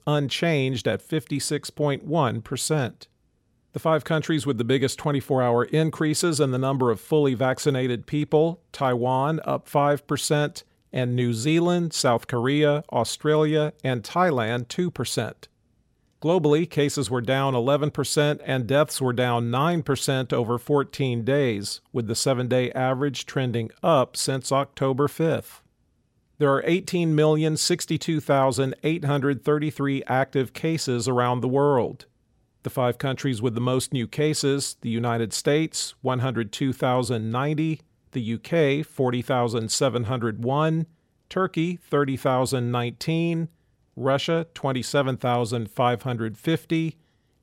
unchanged at 56.1%. The five countries with the biggest 24-hour increases in the number of fully vaccinated people, Taiwan up 5% and New Zealand, South Korea, Australia and Thailand 2%. Globally, cases were down 11% and deaths were down 9% over 14 days, with the 7-day average trending up since October 5th. There are 18,062,833 active cases around the world. The five countries with the most new cases: the United States, one hundred two thousand ninety, the UK forty thousand seven hundred one, Turkey thirty thousand nineteen, Russia twenty-seven thousand five hundred fifty,